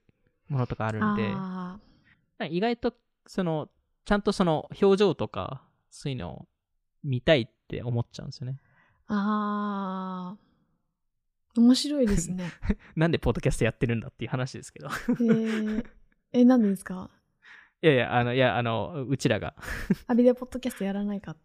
ものとかあるんで、意外と、その、ちゃんとその、表情とか、そういうのを見たいって思っちゃうんですよね。あー。面白いですね。なんでポッドキャストやってるんだっていう話ですけど 。へー。えなんで,ですかいやいや,あのいや、あの、うちらが。アビデポッドキャストやらないか